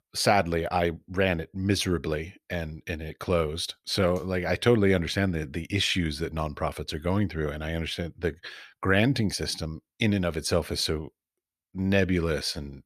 sadly I ran it miserably and and it closed. So like I totally understand the the issues that nonprofits are going through and I understand the granting system in and of itself is so Nebulous and